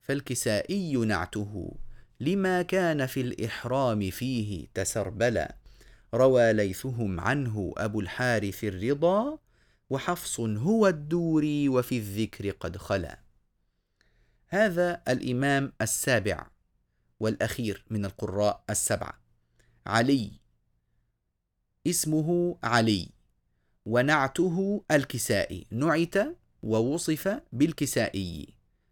فالكسائي نعته. لما كان في الإحرام فيه تسربلا روى ليثهم عنه أبو الحارث الرضا وحفص هو الدوري وفي الذكر قد خلا. هذا الإمام السابع والأخير من القراء السبعة علي. اسمه علي ونعته الكسائي، نعت ووصف بالكسائي.